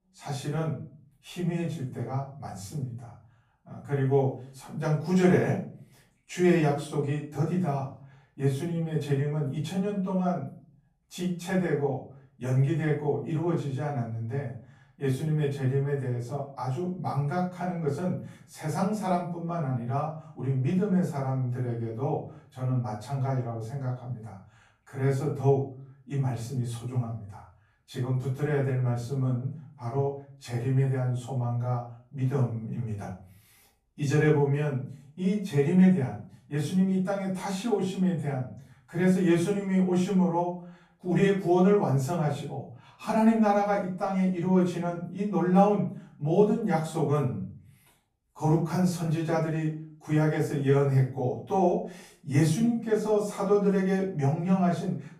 사실은 희미해질 때가 많습니다. 그리고 3장 9절에 주의 약속이 더디다. 예수님의 재림은 2000년 동안 지체되고 연기되고 이루어지지 않았는데 예수님의 재림에 대해서 아주 망각하는 것은 세상 사람뿐만 아니라 우리 믿음의 사람들에게도 저는 마찬가지라고 생각합니다. 그래서 더욱 이 말씀이 소중합니다. 지금 붙들어야 될 말씀은 바로 재림에 대한 소망과 믿음입니다. 이 절에 보면 이 재림에 대한 예수님이 이 땅에 다시 오심에 대한 그래서 예수님이 오심으로. 우리의 구원을 완성하시고 하나님 나라가 이 땅에 이루어지는 이 놀라운 모든 약속은 거룩한 선지자들이 구약에서 예언했고 또 예수님께서 사도들에게 명령하신